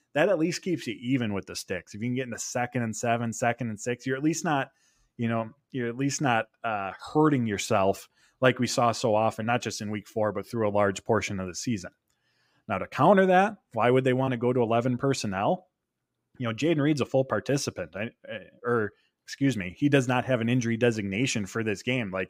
that at least keeps you even with the sticks if you can get in a second and seven second and six you're at least not you know you're at least not uh, hurting yourself like we saw so often not just in week four but through a large portion of the season now to counter that why would they want to go to 11 personnel you know jaden reed's a full participant I, or excuse me he does not have an injury designation for this game